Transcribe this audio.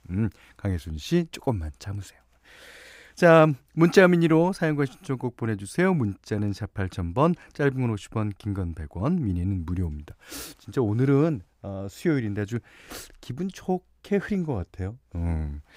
음, 강혜순 씨, 조금만 참으세요. 자 문자 미니로 사연과 신청 꼭 보내주세요. 문자는 샷 8,000번, 짧은 50번, 긴건 50원, 긴건 100원, 미니는 무료입니다. 진짜 오늘은 수요일인데 아주 기분 좋게 흐린 것 같아요. 음.